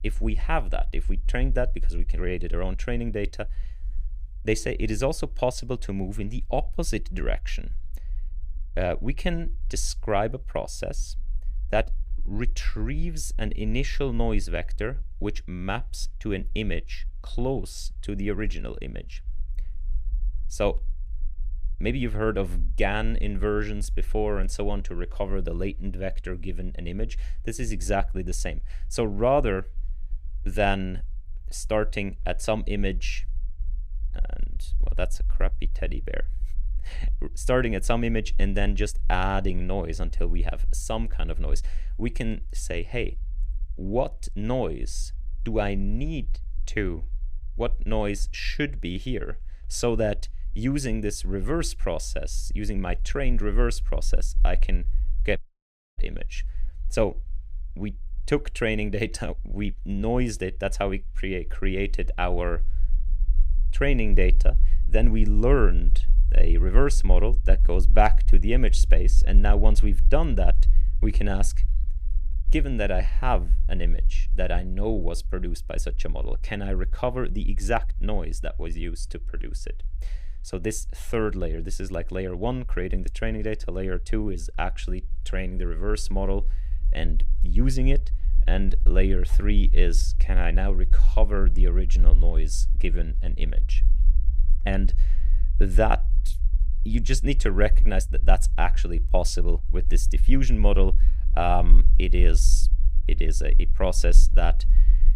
if we have that, if we trained that because we created our own training data, they say it is also possible to move in the opposite direction. Uh, we can describe a process that retrieves an initial noise vector which maps to an image close to the original image. so maybe you've heard of gan inversions before and so on to recover the latent vector given an image. this is exactly the same. so rather, then starting at some image, and well, that's a crappy teddy bear. starting at some image, and then just adding noise until we have some kind of noise. We can say, Hey, what noise do I need to? What noise should be here so that using this reverse process, using my trained reverse process, I can get that image? So we Took training data, we noised it, that's how we create, created our training data. Then we learned a reverse model that goes back to the image space. And now, once we've done that, we can ask given that I have an image that I know was produced by such a model, can I recover the exact noise that was used to produce it? So, this third layer, this is like layer one creating the training data, layer two is actually training the reverse model and using it. And layer three is: Can I now recover the original noise given an image? And that you just need to recognize that that's actually possible with this diffusion model. Um, it is. It is a, a process that